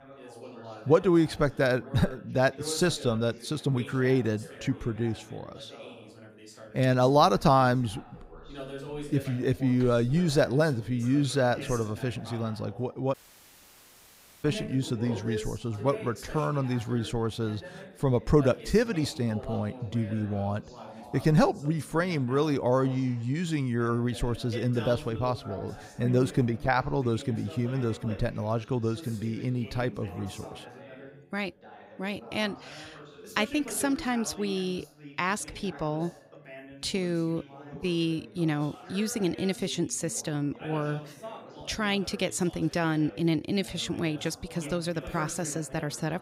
what do we expect that that system, that system we created to produce for us? And a lot of times, if you if you uh, use that lens, if you use that sort of efficiency lens, like what what efficient use of these resources? What return on these resources from a productivity standpoint do we want? it can help reframe really are you using your resources in the best way possible and those can be capital those can be human those can be technological those can be any type of resource right right and i think sometimes we ask people to be you know using an inefficient system or trying to get something done in an inefficient way just because those are the processes that are set